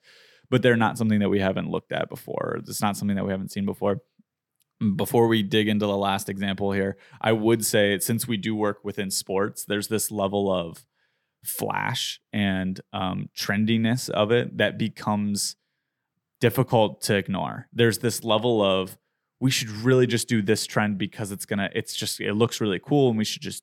but they're not something that we haven't looked at before. It's not something that we haven't seen before. Before we dig into the last example here, I would say since we do work within sports, there's this level of, Flash and um, trendiness of it that becomes difficult to ignore. There's this level of we should really just do this trend because it's gonna, it's just, it looks really cool and we should just